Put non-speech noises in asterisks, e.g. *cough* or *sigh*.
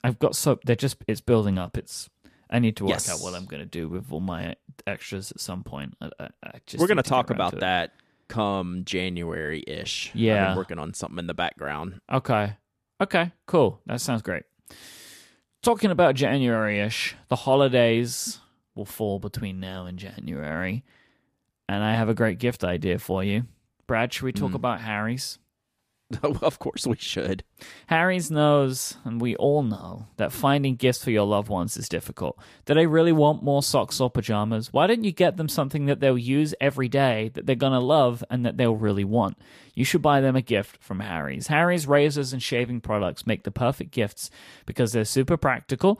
I've got so they're just it's building up. It's I need to work yes. out what I'm going to do with all my extras at some point. I, I, I just We're going to talk about to that. Come January ish. Yeah. I've been working on something in the background. Okay. Okay. Cool. That sounds great. Talking about January ish, the holidays will fall between now and January. And I have a great gift idea for you. Brad, should we talk mm. about Harry's? *laughs* of course, we should. Harry's knows, and we all know, that finding gifts for your loved ones is difficult. Do they really want more socks or pajamas? Why don't you get them something that they'll use every day that they're going to love and that they'll really want? You should buy them a gift from Harry's. Harry's razors and shaving products make the perfect gifts because they're super practical,